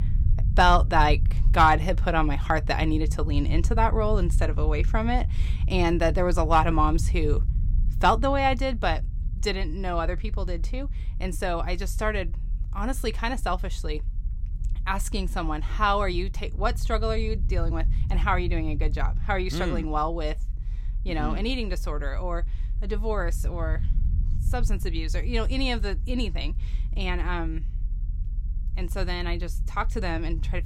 i felt like god had put on my heart that i needed to lean into that role instead of away from it and that there was a lot of moms who felt the way i did but didn't know other people did too and so I just started honestly kind of selfishly asking someone how are you take what struggle are you dealing with and how are you doing a good job how are you struggling mm. well with you mm-hmm. know an eating disorder or a divorce or substance abuse or you know any of the anything and um and so then I just talked to them and try